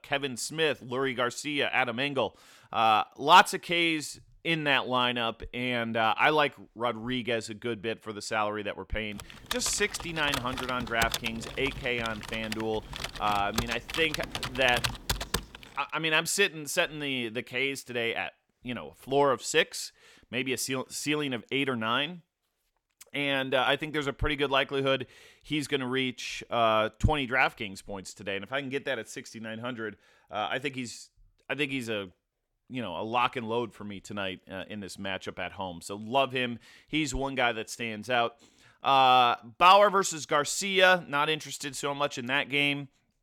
Kevin Smith, Lurie Garcia, Adam Engel. Uh, lots of K's in that lineup. And uh, I like Rodriguez a good bit for the salary that we're paying. Just 6,900 on DraftKings, 8K on FanDuel. Uh, I mean, I think that. I, I mean, I'm sitting setting the, the K's today at you know a floor of six maybe a ceiling of eight or nine and uh, I think there's a pretty good likelihood he's gonna reach uh 20 draftkings points today and if I can get that at 6900 uh, I think he's I think he's a you know a lock and load for me tonight uh, in this matchup at home so love him he's one guy that stands out uh Bauer versus Garcia not interested so much in that game